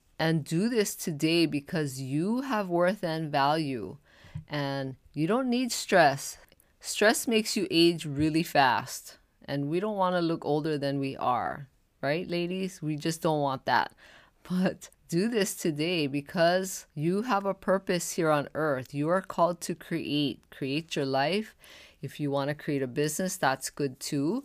and do this today because you have worth and value. And you don't need stress. Stress makes you age really fast. And we don't wanna look older than we are, right, ladies? We just don't want that. But do this today because you have a purpose here on earth. You are called to create, create your life. If you wanna create a business, that's good too